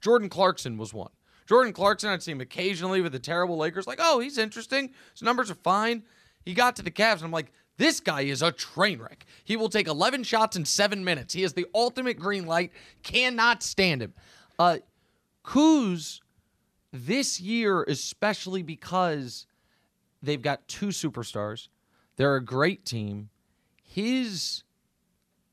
Jordan Clarkson was one. Jordan Clarkson, I'd see him occasionally with the terrible Lakers, like, "Oh, he's interesting. His numbers are fine." He got to the Cavs, and I'm like, "This guy is a train wreck. He will take 11 shots in seven minutes. He is the ultimate green light. Cannot stand him." Uh, Kuz. This year, especially because they've got two superstars, they're a great team. His